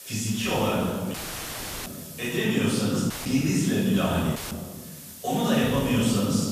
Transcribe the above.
fiziki olarak müdahale Edemiyorsanız dilinizle müdahale edin. Onu da yapamıyorsanız